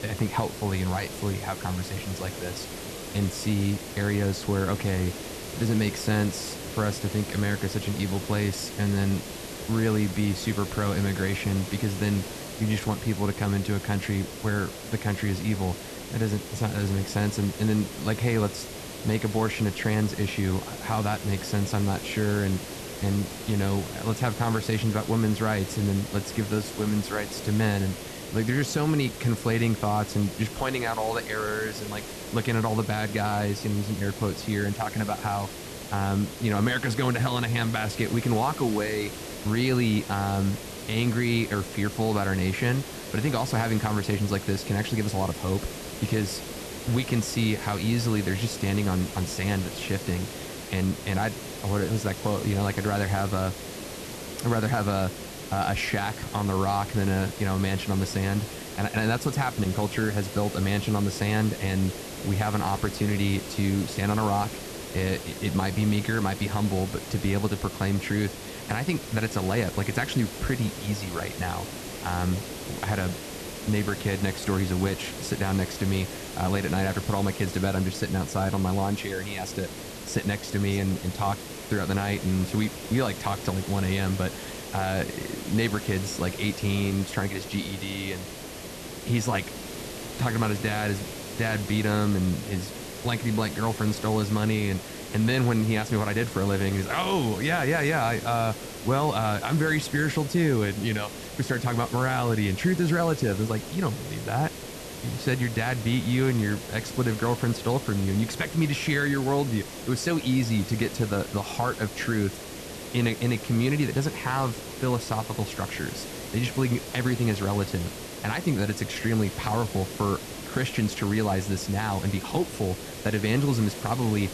I think, helpfully and rightfully have conversations like this and see areas where, OK, it doesn't make sense for us to think America is such an evil place. And then really be super pro immigration because then you just want people to come into a country where the country is evil. That doesn't, that doesn't make sense. And and then like, hey, let's make abortion a trans issue. How that makes sense, I'm not sure. And and, you know, let's have conversations about women's rights. And then let's give those women's rights to men. And like there's just so many conflating thoughts and just pointing out all the errors and like looking at all the bad guys, you know, using air quotes here and talking about how um, you know, America's going to hell in a handbasket. We can walk away really um, angry or fearful about our nation but i think also having conversations like this can actually give us a lot of hope because we can see how easily there's just standing on on sand that's shifting and and i what was that quote you know like i'd rather have a I'd rather have a a shack on the rock than a you know a mansion on the sand and and that's what's happening culture has built a mansion on the sand and we have an opportunity to stand on a rock it, it might be meager, it might be humble, but to be able to proclaim truth, and I think that it's a layup. Like it's actually pretty easy right now. Um, I had a neighbor kid next door; he's a witch. Sit down next to me uh, late at night after put all my kids to bed. I'm just sitting outside on my lawn chair, and he has to sit next to me and, and talk throughout the night. And so we we like talk to like 1 a.m. But uh, neighbor kid's like 18, he's trying to get his GED, and he's like talking about his dad. His dad beat him, and his Blankety blank girlfriend stole his money and and then when he asked me what I did for a living he's like oh yeah yeah yeah I, uh well uh I'm very spiritual too and you know we started talking about morality and truth is relative it's like you don't believe that you said your dad beat you and your expletive girlfriend stole from you and you expect me to share your worldview you. it was so easy to get to the the heart of truth. In a, in a community that doesn't have philosophical structures, they just believe everything is relative. And I think that it's extremely powerful for Christians to realize this now and be hopeful that evangelism is probably